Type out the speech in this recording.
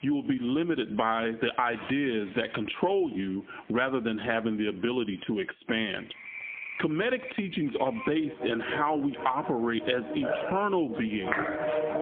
you will be limited by the ideas that control you rather than having the ability to expand. Kemetic teachings are based in how we operate as eternal beings,